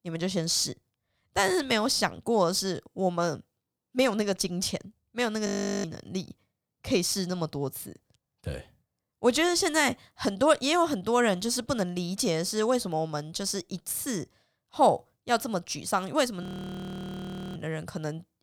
你们就先试。但是没有想过的是我们没有那个金钱，没有那个能力可以试那么多次。对。我觉得现在很多也有很多人就是不能理解的是为什么我们就是一次后要这么沮丧，为什么管的人可能